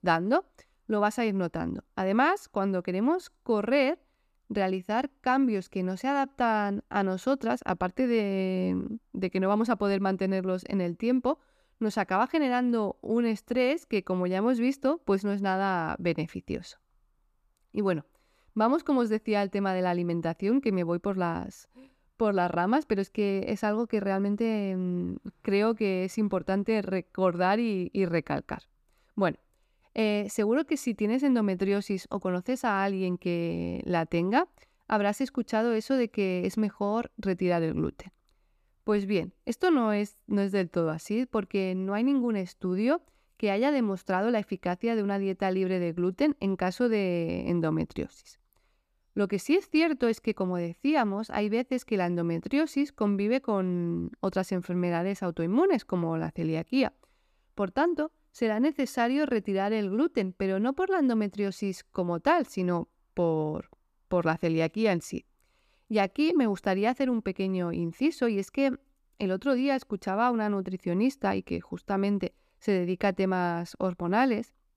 dando, lo vas a ir notando. Además, cuando queremos correr realizar cambios que no se adaptan a nosotras aparte de, de que no vamos a poder mantenerlos en el tiempo nos acaba generando un estrés que como ya hemos visto pues no es nada beneficioso y bueno vamos como os decía el tema de la alimentación que me voy por las por las ramas pero es que es algo que realmente creo que es importante recordar y, y recalcar bueno Seguro que si tienes endometriosis o conoces a alguien que la tenga, habrás escuchado eso de que es mejor retirar el gluten. Pues bien, esto no no es del todo así, porque no hay ningún estudio que haya demostrado la eficacia de una dieta libre de gluten en caso de endometriosis. Lo que sí es cierto es que, como decíamos, hay veces que la endometriosis convive con otras enfermedades autoinmunes, como la celiaquía. Por tanto, Será necesario retirar el gluten, pero no por la endometriosis como tal, sino por, por la celiaquía en sí. Y aquí me gustaría hacer un pequeño inciso, y es que el otro día escuchaba a una nutricionista y que justamente se dedica a temas hormonales,